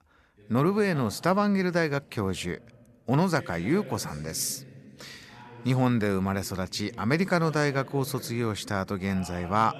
ノルウェーのスタバンゲル大学教授小野坂優子さんです日本で生まれ育ちアメリカの大学を卒業した後現在は